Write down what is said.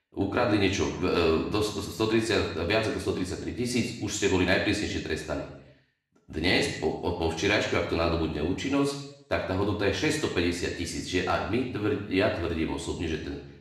ukradli niečo do 130, viac ako 133 tisíc, už ste boli najprísnejšie trestaní. Dnes, po, po včerajšku, ak to nadobudne účinnosť, tak tá hodnota je 650 tisíc. A my tvrd, ja tvrdím osobne, že ten